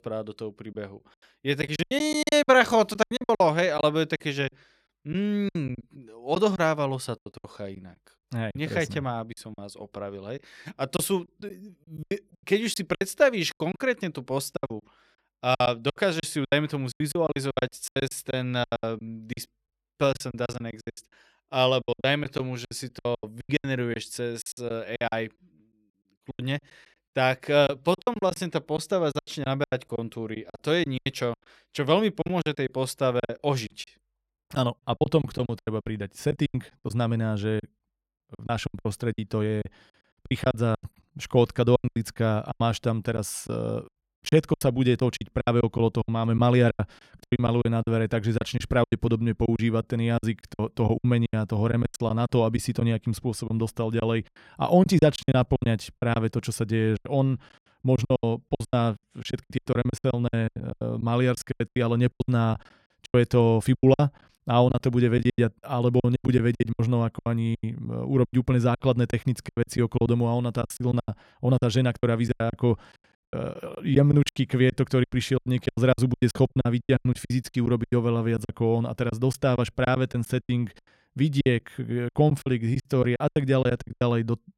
do toho príbehu? Je taký, že nie, nie, nie, bracho, to tak nebolo, hej, alebo je taký, že mmm, odohrávalo sa to trocha inak. Aj, Nechajte presne. ma, aby som vás opravil. Hej. A to sú, keď už si predstavíš konkrétne tú postavu a dokážeš si ju, dajme tomu, zvizualizovať cez ten uh, this person doesn't exist alebo dajme tomu, že si to vygeneruješ cez uh, AI Lúdne, tak potom vlastne tá postava začne naberať kontúry. A to je niečo, čo veľmi pomôže tej postave ožiť. Áno, a potom k tomu treba pridať setting. To znamená, že v našom prostredí to je. Prichádza škótka do Anglicka a máš tam teraz. Všetko sa bude točiť práve okolo toho. Máme maliara, ktorý maluje na dvere, takže začneš pravdepodobne používať ten jazyk to, toho umenia, toho remesla, na to, aby si to nejakým spôsobom dostal ďalej. A on ti začne naplňať práve to, čo sa deje. Že On možno pozná všetky tieto remeselné maliarské veci, ale nepozná, čo je to fibula. A ona to bude vedieť, alebo nebude vedieť možno ako ani urobiť úplne základné technické veci okolo domu. A ona tá silná, ona tá žena, ktorá vyzerá ako uh, kvieto, ktorý prišiel od niekiaľ, zrazu bude schopná vytiahnuť fyzicky, urobiť oveľa viac ako on a teraz dostávaš práve ten setting vidiek, konflikt, história a tak ďalej a tak ďalej do,